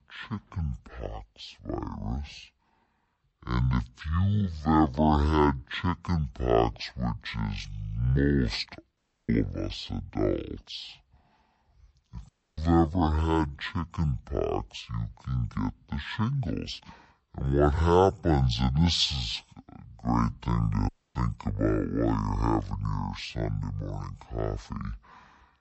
chickenpox virus. And if you've ever had chickenpox, which is most all of us adults, if you've ever had chickenpox, you can get the shingles. And what happens? And this is a great thing to think about while you are having your Sunday morning coffee.